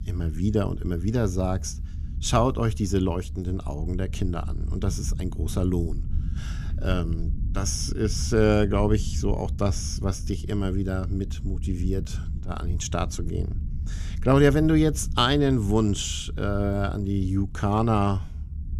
immer wieder und immer wieder sagst. Schaut euch diese leuchtenden Augen der Kinder an. Und das ist ein großer Lohn. Ähm. Das ist, äh, glaube ich, so auch das, was dich immer wieder mit motiviert, da an den Start zu gehen. Claudia, ja, wenn du jetzt einen Wunsch äh, an die Yukana,